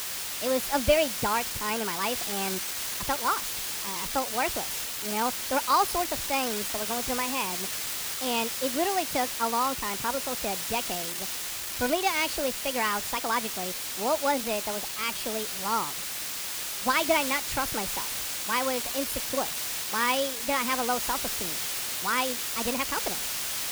It was a very dark time in my life and I felt lost, I, I felt worthless. You know, there were all sorts of things that were going through my head and it literally took a long time, probably close to a decade, for me to actually figure out psychologically what was it that was actually wrong? Why did I not trust myself? Why I was insecure? Why did I have a low self-esteem? Why I didn't have confidence?